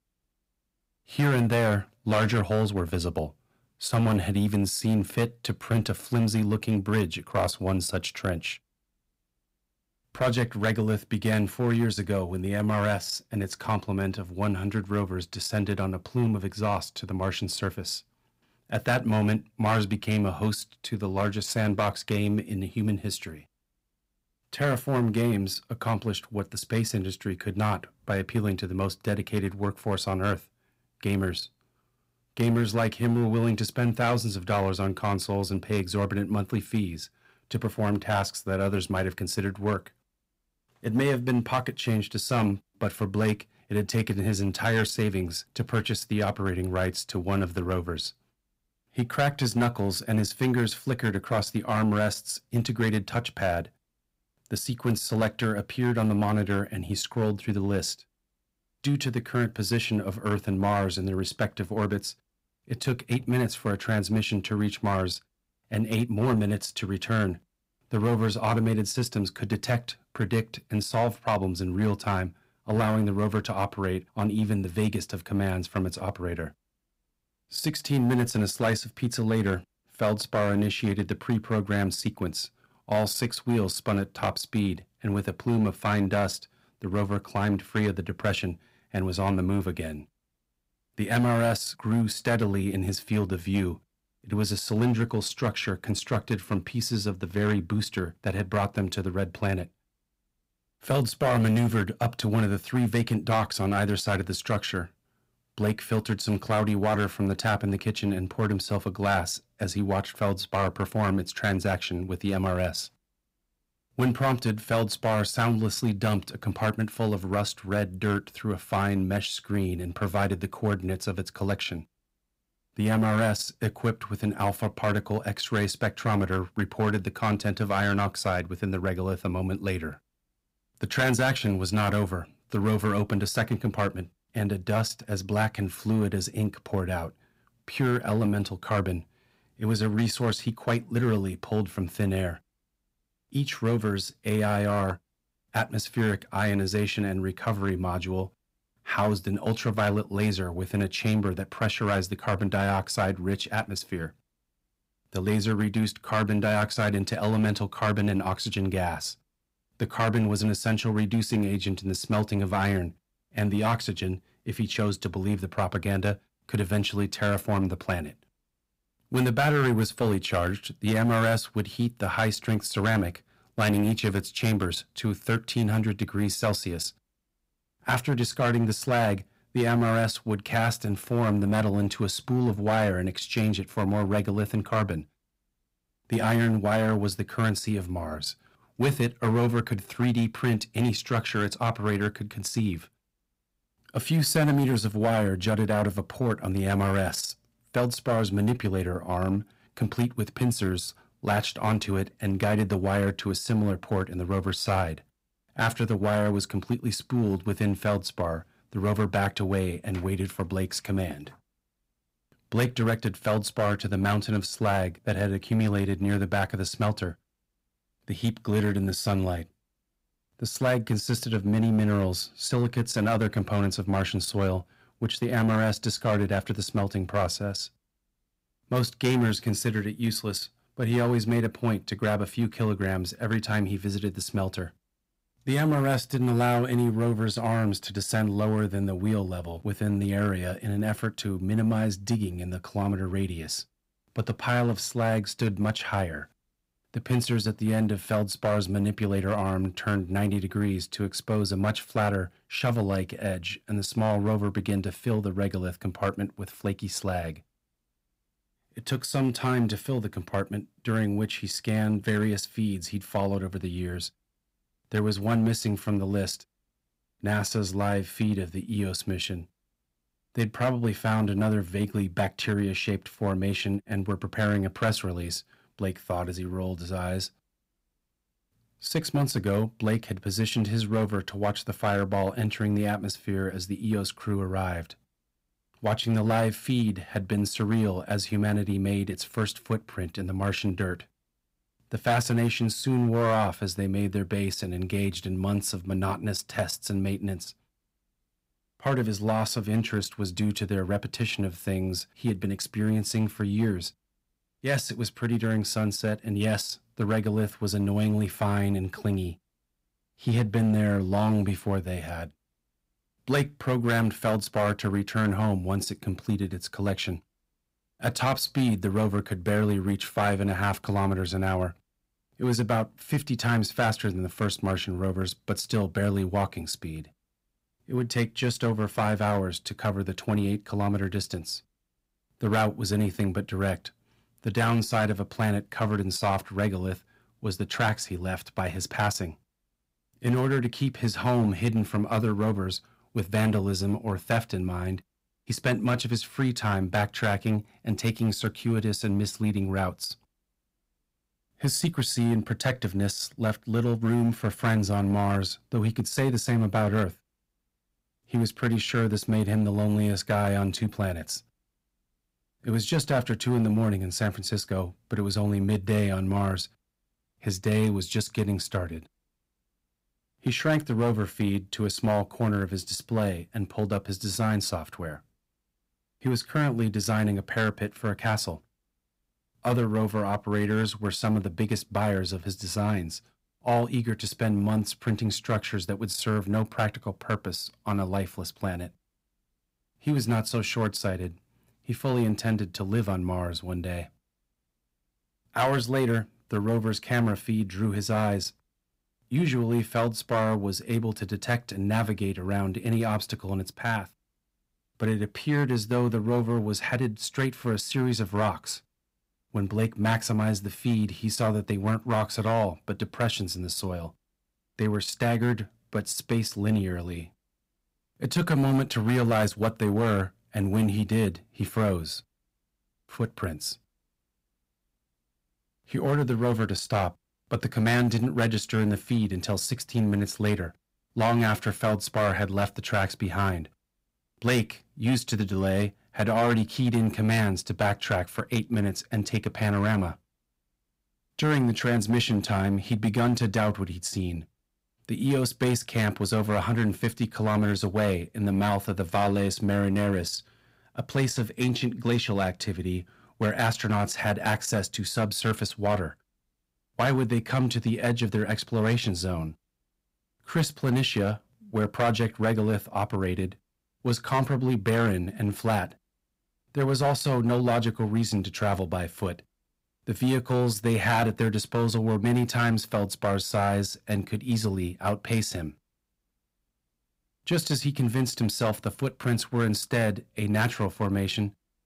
here and there, larger holes were visible. someone had even seen fit to print a flimsy looking bridge across one such trench. Project Regolith began four years ago when the MRS and its complement of 100 rovers descended on a plume of exhaust to the Martian surface. At that moment, Mars became a host to the largest sandbox game in human history. Terraform Games accomplished what the space industry could not by appealing to the most dedicated workforce on Earth gamers. Gamers like him were willing to spend thousands of dollars on consoles and pay exorbitant monthly fees to perform tasks that others might have considered work. It may have been pocket change to some, but for Blake, it had taken his entire savings to purchase the operating rights to one of the rovers. He cracked his knuckles and his fingers flickered across the armrest's integrated touchpad. The sequence selector appeared on the monitor and he scrolled through the list. Due to the current position of Earth and Mars in their respective orbits, it took eight minutes for a transmission to reach Mars, and eight more minutes to return. The rover's automated systems could detect, predict, and solve problems in real time, allowing the rover to operate on even the vaguest of commands from its operator. Sixteen minutes and a slice of pizza later, Feldspar initiated the pre programmed sequence. All six wheels spun at top speed, and with a plume of fine dust, the rover climbed free of the depression and was on the move again. The MRS grew steadily in his field of view. It was a cylindrical structure constructed from pieces of the very booster that had brought them to the red planet. Feldspar maneuvered up to one of the three vacant docks on either side of the structure. Blake filtered some cloudy water from the tap in the kitchen and poured himself a glass as he watched Feldspar perform its transaction with the MRS. When prompted, Feldspar soundlessly dumped a compartment full of rust-red dirt through a fine mesh screen and provided the coordinates of its collection. The MRS, equipped with an alpha particle X ray spectrometer, reported the content of iron oxide within the regolith a moment later. The transaction was not over. The rover opened a second compartment, and a dust as black and fluid as ink poured out pure elemental carbon. It was a resource he quite literally pulled from thin air. Each rover's AIR, Atmospheric Ionization and Recovery Module, Housed an ultraviolet laser within a chamber that pressurized the carbon dioxide rich atmosphere. The laser reduced carbon dioxide into elemental carbon and oxygen gas. The carbon was an essential reducing agent in the smelting of iron, and the oxygen, if he chose to believe the propaganda, could eventually terraform the planet. When the battery was fully charged, the MRS would heat the high strength ceramic lining each of its chambers to 1300 degrees Celsius. After discarding the slag, the MRS would cast and form the metal into a spool of wire and exchange it for more regolith and carbon. The iron wire was the currency of Mars. With it, a rover could 3D print any structure its operator could conceive. A few centimeters of wire jutted out of a port on the MRS. Feldspar's manipulator arm, complete with pincers, latched onto it and guided the wire to a similar port in the rover's side. After the wire was completely spooled within feldspar, the rover backed away and waited for Blake's command. Blake directed feldspar to the mountain of slag that had accumulated near the back of the smelter. The heap glittered in the sunlight. The slag consisted of many minerals, silicates, and other components of Martian soil, which the MRS discarded after the smelting process. Most gamers considered it useless, but he always made a point to grab a few kilograms every time he visited the smelter. The MRS didn't allow any rover's arms to descend lower than the wheel level within the area in an effort to minimize digging in the kilometer radius, but the pile of slag stood much higher. The pincers at the end of Feldspar's manipulator arm turned 90 degrees to expose a much flatter, shovel-like edge, and the small rover began to fill the regolith compartment with flaky slag. It took some time to fill the compartment, during which he scanned various feeds he'd followed over the years. There was one missing from the list NASA's live feed of the EOS mission. They'd probably found another vaguely bacteria shaped formation and were preparing a press release, Blake thought as he rolled his eyes. Six months ago, Blake had positioned his rover to watch the fireball entering the atmosphere as the EOS crew arrived. Watching the live feed had been surreal as humanity made its first footprint in the Martian dirt. The fascination soon wore off as they made their base and engaged in months of monotonous tests and maintenance. Part of his loss of interest was due to their repetition of things he had been experiencing for years. Yes, it was pretty during sunset, and yes, the regolith was annoyingly fine and clingy. He had been there long before they had. Blake programmed Feldspar to return home once it completed its collection. At top speed, the rover could barely reach five and a half kilometers an hour. It was about 50 times faster than the first Martian rovers, but still barely walking speed. It would take just over five hours to cover the 28 kilometer distance. The route was anything but direct. The downside of a planet covered in soft regolith was the tracks he left by his passing. In order to keep his home hidden from other rovers with vandalism or theft in mind, he spent much of his free time backtracking and taking circuitous and misleading routes. His secrecy and protectiveness left little room for friends on Mars, though he could say the same about Earth. He was pretty sure this made him the loneliest guy on two planets. It was just after two in the morning in San Francisco, but it was only midday on Mars. His day was just getting started. He shrank the rover feed to a small corner of his display and pulled up his design software. He was currently designing a parapet for a castle. Other rover operators were some of the biggest buyers of his designs, all eager to spend months printing structures that would serve no practical purpose on a lifeless planet. He was not so short sighted. He fully intended to live on Mars one day. Hours later, the rover's camera feed drew his eyes. Usually, feldspar was able to detect and navigate around any obstacle in its path, but it appeared as though the rover was headed straight for a series of rocks. When Blake maximized the feed, he saw that they weren't rocks at all, but depressions in the soil. They were staggered, but spaced linearly. It took a moment to realize what they were, and when he did, he froze. Footprints. He ordered the rover to stop, but the command didn't register in the feed until sixteen minutes later, long after Feldspar had left the tracks behind. Blake, used to the delay, had already keyed in commands to backtrack for eight minutes and take a panorama. During the transmission time, he'd begun to doubt what he'd seen. The EOS base camp was over 150 kilometers away in the mouth of the Valles Marineris, a place of ancient glacial activity where astronauts had access to subsurface water. Why would they come to the edge of their exploration zone? Chris Planitia, where Project Regolith operated, was comparably barren and flat. There was also no logical reason to travel by foot. The vehicles they had at their disposal were many times Feldspar's size and could easily outpace him. Just as he convinced himself the footprints were instead a natural formation,